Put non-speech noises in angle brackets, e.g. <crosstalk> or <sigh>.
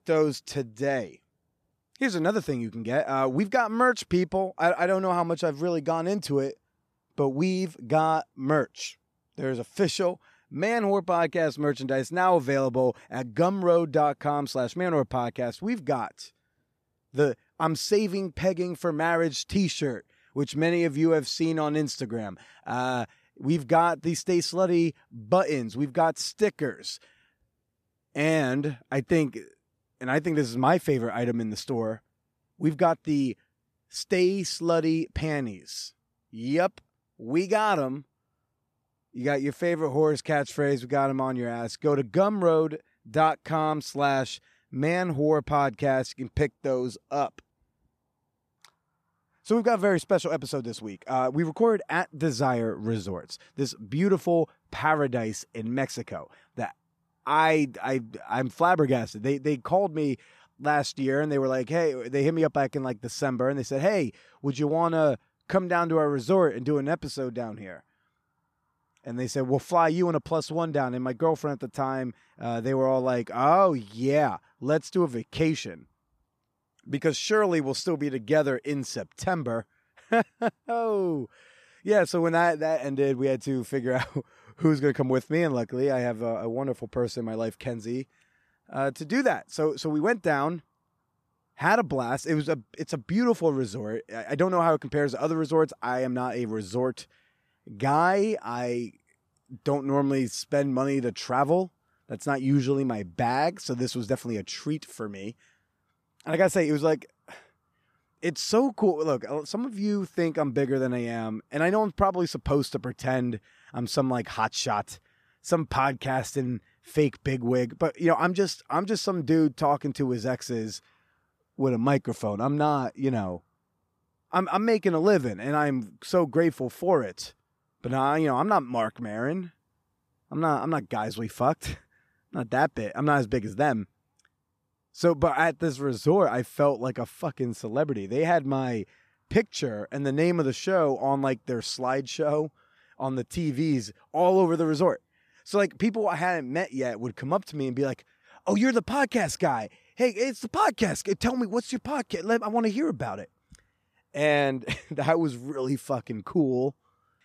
those today here's another thing you can get uh, we've got merch people I, I don't know how much i've really gone into it but we've got merch there's official manhor podcast merchandise now available at gumroad.com slash manhor we've got the i'm saving pegging for marriage t-shirt Which many of you have seen on Instagram. Uh, We've got the Stay Slutty buttons. We've got stickers. And I think, and I think this is my favorite item in the store, we've got the Stay Slutty panties. Yep, we got them. You got your favorite horse catchphrase. We got them on your ass. Go to gumroad.com/slash man whore podcast. You can pick those up. So, we've got a very special episode this week. Uh, we record at Desire Resorts, this beautiful paradise in Mexico that I, I, I'm I flabbergasted. They, they called me last year and they were like, hey, they hit me up back in like December and they said, hey, would you want to come down to our resort and do an episode down here? And they said, we'll fly you in a plus one down. And my girlfriend at the time, uh, they were all like, oh, yeah, let's do a vacation. Because surely we'll still be together in September. <laughs> oh. Yeah, so when that, that ended, we had to figure out who's gonna come with me. And luckily I have a, a wonderful person in my life, Kenzie, uh, to do that. So so we went down, had a blast. It was a it's a beautiful resort. I, I don't know how it compares to other resorts. I am not a resort guy. I don't normally spend money to travel. That's not usually my bag, so this was definitely a treat for me. And I got to say it was like it's so cool look some of you think I'm bigger than I am and I know I'm probably supposed to pretend I'm some like hotshot some podcasting fake big wig. but you know I'm just I'm just some dude talking to his exes with a microphone I'm not you know I'm I'm making a living and I'm so grateful for it but I you know I'm not Mark Marin I'm not I'm not guys we fucked not that bit I'm not as big as them so, but at this resort, I felt like a fucking celebrity. They had my picture and the name of the show on like their slideshow on the TVs all over the resort. So, like, people I hadn't met yet would come up to me and be like, oh, you're the podcast guy. Hey, it's the podcast. Tell me what's your podcast. I want to hear about it. And that was really fucking cool.